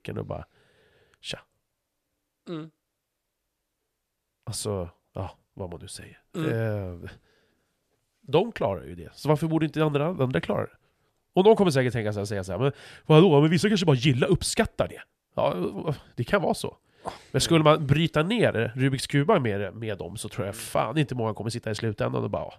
och bara... Tja. Mm. Alltså, ja, vad man nu säger. Mm. Eh, de klarar ju det, så varför borde inte andra, andra klara det? Och de kommer säkert tänka sig att säga så här: men, vi men vissa kanske bara gillar, uppskattar det?” Ja, det kan vara så. Men skulle man bryta ner Rubiks kubar med, med dem så tror jag fan inte många kommer sitta i slutändan och bara åh,